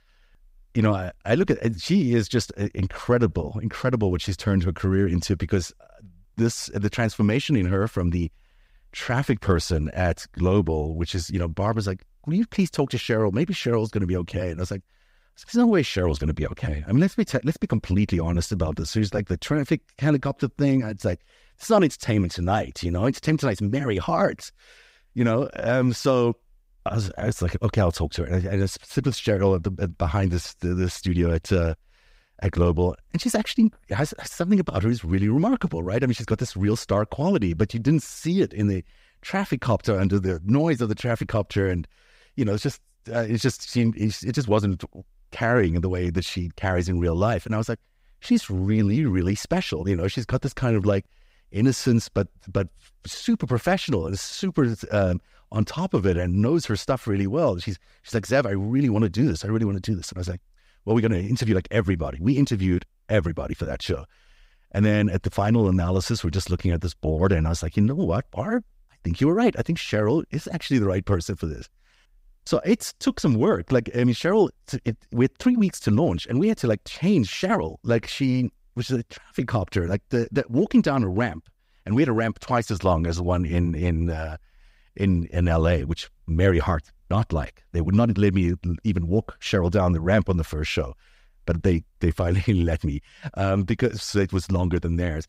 you know i, I look at and she is just incredible incredible what she's turned her career into because this the transformation in her from the traffic person at global which is you know barbara's like will you please talk to cheryl maybe cheryl's gonna be okay and i was like there's no way cheryl's gonna be okay i mean let's be t- let's be completely honest about this so She's like the traffic helicopter thing it's like it's not entertainment tonight you know entertainment tonight tonight's merry hearts you know um, so I was, I was like, ok, I'll talk to her. And I, I sit with Cheryl at the, at, behind this the this studio at uh, at Global. And she's actually has something about her is really remarkable, right? I mean, she's got this real star quality, but you didn't see it in the traffic copter under the noise of the traffic copter. And, you know, it's just uh, it's just she it just wasn't carrying in the way that she carries in real life. And I was like, she's really, really special. You know, she's got this kind of like, innocence but but super professional and super um, on top of it, and knows her stuff really well. She's she's like Zev. I really want to do this. I really want to do this. And I was like, well, we're going to interview like everybody. We interviewed everybody for that show. And then at the final analysis, we're just looking at this board, and I was like, you know what, Barb? I think you were right. I think Cheryl is actually the right person for this. So it took some work. Like I mean, Cheryl. It, we had three weeks to launch, and we had to like change Cheryl. Like she. Which is a traffic copter, like the, the walking down a ramp, and we had a ramp twice as long as the one in in, uh, in in L.A., which Mary Hart not like. They would not let me even walk Cheryl down the ramp on the first show, but they, they finally let me um, because it was longer than theirs.